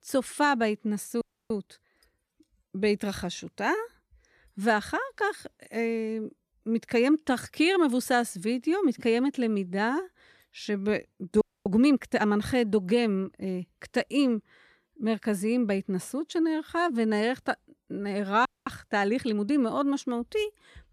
צופה בהתנסות בהתרחשותה. ואחר כך אה, מתקיים תחקיר מבוסס וידאו, מתקיימת למידה, שדוגמים, המנחה דוגם קטעים אה, מרכזיים בהתנסות שנערכה, ונערך ת, נערך תהליך לימודי מאוד משמעותי,